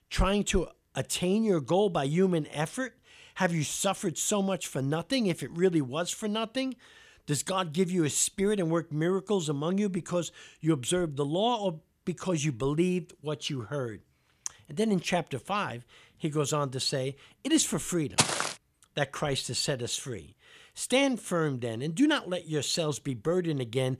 trying to attain your goal by human effort? Have you suffered so much for nothing, if it really was for nothing? Does God give you a spirit and work miracles among you because you observed the law or because you believed what you heard? And then in chapter 5, he goes on to say, It is for freedom that Christ has set us free. Stand firm then and do not let yourselves be burdened again